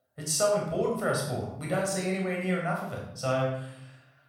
It's so important for our sport. We don't see anywhere near enough of it. So